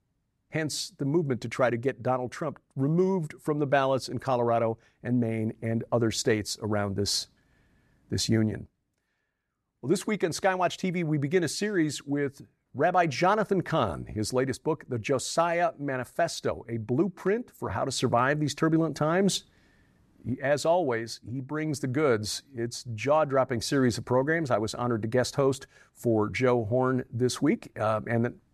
Hence, the movement to try to get Donald Trump removed from the ballots in Colorado and Maine and other states around this, this union. Well, this week on SkyWatch TV, we begin a series with rabbi jonathan kahn, his latest book, the josiah manifesto, a blueprint for how to survive these turbulent times. He, as always, he brings the goods. it's jaw-dropping series of programs. i was honored to guest host for joe horn this week uh, and then